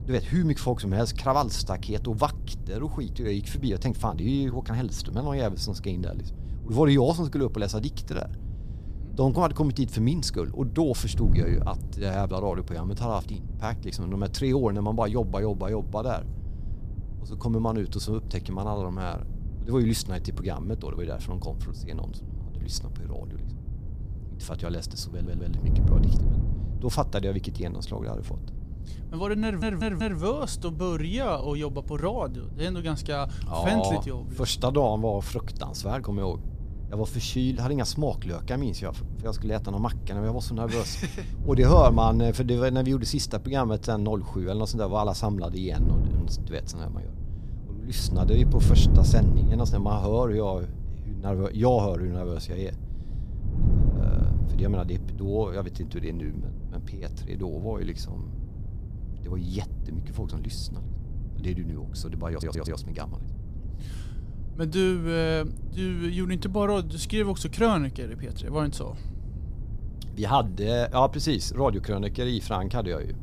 Du vet hur mycket folk som helst, kravallstaket och vakter och skit. Och jag gick förbi och tänkte, fan det är ju Håkan helst men någon jävel som ska in där liksom. Och då var det jag som skulle upp och läsa dikter där. De hade kommit dit för min skull och då förstod jag ju att det här jävla radioprogrammet hade haft impact. Liksom. De här tre åren när man bara jobbar, jobbar, jobbar där. Och så kommer man ut och så upptäcker man alla de här. Och det var ju lyssnare till programmet då. Det var ju därför de kom för att se någon som de hade lyssnat på i radio. Liksom. Inte för att jag läste så väldigt mycket bra dikter, men då fattade jag vilket genomslag jag hade fått. Men var det nervöst att börja och jobba på radio? Det är ändå ganska offentligt ja, jobb. Liksom. Första dagen var fruktansvärd kommer jag ihåg. Jag var förkyld, hade inga smaklökar minns jag, för jag skulle äta någon macka när jag var så nervös. Och det hör man, för det var när vi gjorde sista programmet 07 eller något sånt, där, var alla samlade igen. Och, du vet, sådär man gör. och då lyssnade vi på första sändningen och sen man hör hur jag, hur nervö- jag hör hur nervös jag är. Uh, för det jag menar, det, då, jag vet inte hur det är nu, men, men p då var ju liksom, det var jättemycket folk som lyssnade. Liksom. Och det är du nu också, det är bara jag som är gammal. Liksom. Men du, du gjorde inte bara, du skrev också kröniker i p var det inte så? Vi hade, ja precis, radiokröniker i Frank hade jag ju. Mm.